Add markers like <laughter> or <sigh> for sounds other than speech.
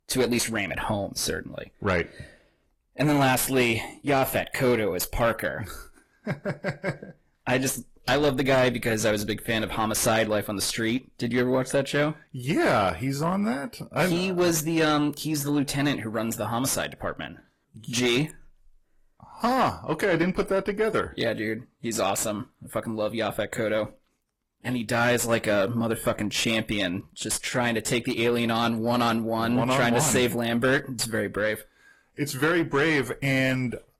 to at least ram it home. Certainly, right. And then, lastly, Yafet Koto is Parker. <laughs> I just I love the guy because I was a big fan of Homicide: Life on the Street. Did you ever watch that show? Yeah, he's on that. I'm, he was the um, he's the lieutenant who runs the homicide department. gee. Huh? Okay, I didn't put that together. Yeah, dude, he's awesome. I fucking love Yafet Koto, and he dies like a motherfucking champion, just trying to take the alien on one on one, trying to save Lambert. It's very brave. It's very brave, and